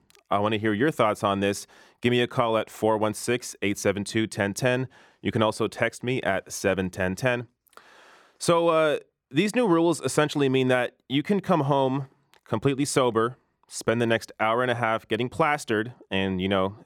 I want to hear your thoughts on this. Give me a call at 416 872 1010. You can also text me at 71010. So, uh, these new rules essentially mean that you can come home completely sober, spend the next hour and a half getting plastered, and you know